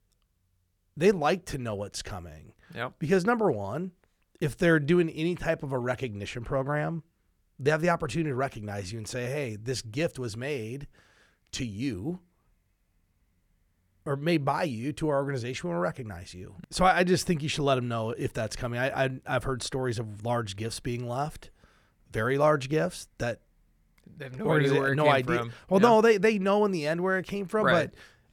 they like to know what's coming yep. because number one, if they're doing any type of a recognition program, they have the opportunity to recognize you and say, Hey, this gift was made to you or made by you to our organization. we recognize you. So I just think you should let them know if that's coming. I, I've heard stories of large gifts being left, very large gifts that they have no idea. It, where it no came idea. From. Well, yeah. no, they, they know in the end where it came from, right. but